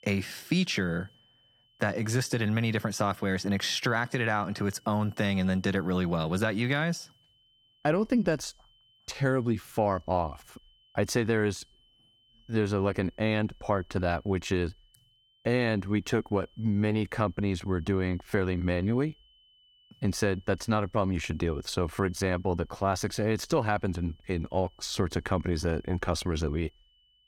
a feature that existed in many different softwares and extracted it out into its own thing and then did it really well. Was that you guys? I don't think that's terribly far off. I'd say there is there's a like an and part to that which is and we took what many companies were doing fairly manually and said that's not a problem you should deal with. So for example, the classics it still happens in, in all sorts of companies that and customers that we